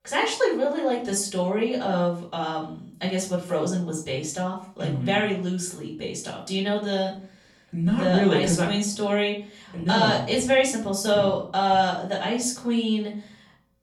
I actually really like the story of um I guess what Frozen was based off like mm-hmm. very loosely based off. Do you know the not the really, Ice Queen I... story? No. Uh it's very simple. So, uh the Ice Queen